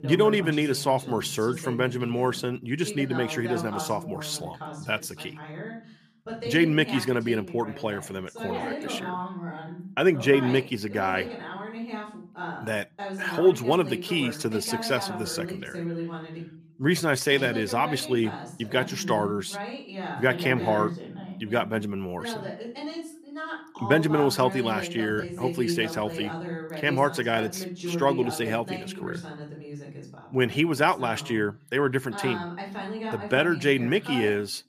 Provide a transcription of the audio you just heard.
you don't even need a sophomore surge from Benjamin Morrison. You just need to make sure he doesn't have a sophomore slump. That's the key. Jaden Mickey's going to be an important player for them at cornerback this year. I think Jaden Mickey's a guy that holds one of the keys to the success of this secondary. The reason I say that is obviously you've got your starters. You've got Cam Hart. You've got Benjamin Morrison. Benjamin was healthy last year. Hopefully he stays healthy. Cam Hart's a guy that's struggled to stay healthy in his career. When he was out last year, they were a different team. The better Jaden Mickey is,